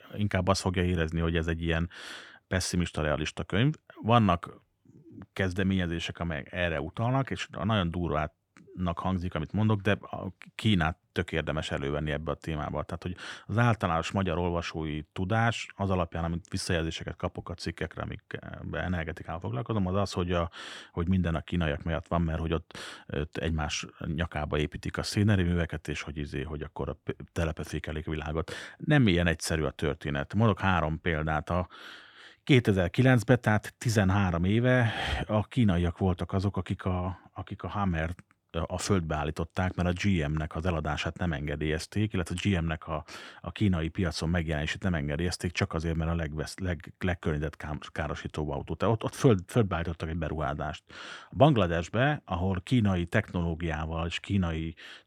inkább azt fogja érezni, hogy ez egy ilyen, pessimista, realista könyv. Vannak kezdeményezések, amelyek erre utalnak, és nagyon durvának hangzik, amit mondok, de a Kínát tök érdemes elővenni ebbe a témába. Tehát, hogy az általános magyar olvasói tudás az alapján, amit visszajelzéseket kapok a cikkekre, amikben energetik foglalkozom, az az, hogy, a, hogy minden a kínaiak miatt van, mert hogy ott, ott egymás nyakába építik a széneri műveket, és hogy izé, hogy akkor fékelik a világot. Nem ilyen egyszerű a történet. Mondok három példát a 2009-ben, tehát 13 éve a kínaiak voltak azok, akik a akik a, a földbe állították, mert a GM-nek az eladását nem engedélyezték, illetve a GM-nek a, a kínai piacon megjelenését nem engedélyezték, csak azért, mert a leg, leg, leg, legkörnyedett károsító autó. Tehát ott, ott föld, földbe állítottak egy beruházást A Bangladesbe, ahol kínai technológiával és kínai